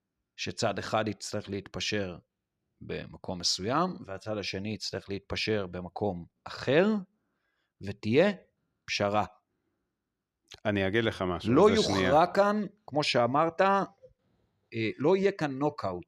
שצד אחד יצטרך להתפשר במקום מסוים, והצד השני יצטרך להתפשר במקום אחר, ותהיה פשרה. אני אגיד לך משהו לא יוכרע כאן, כמו שאמרת, לא יהיה כאן